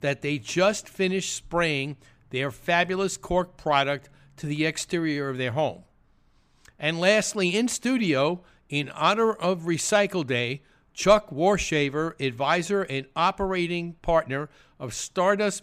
that they just finished spraying their fabulous cork product to the exterior of their home. And lastly in studio in honor of Recycle Day, Chuck Warshaver, advisor and operating partner of Stardust